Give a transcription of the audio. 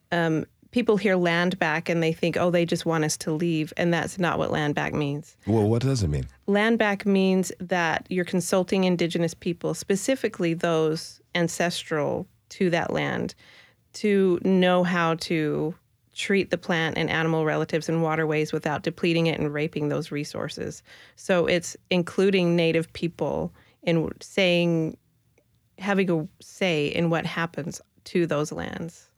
people hear land back and they think, oh, they just want us to leave. And that's not what land back means. Well, what does it mean? Land back means that you're consulting indigenous people, specifically those ancestral to that land, to know how to treat the plant and animal relatives and waterways without depleting it and raping those resources. So it's including native people in saying, having a say in what happens to those lands. Mm.